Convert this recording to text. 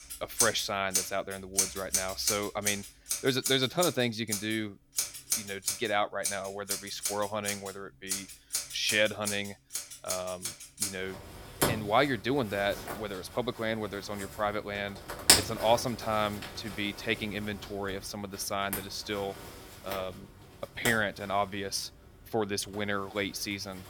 a fresh sign that's out there in the woods right now. So I mean, there's a, there's a ton of things you can do, you know, to get out right now, whether it be squirrel hunting, whether it be shed hunting, um, you know. And while you're doing that, whether it's public land, whether it's on your private land it's an awesome time to be taking inventory of some of the sign that is still um, apparent and obvious for this winter late season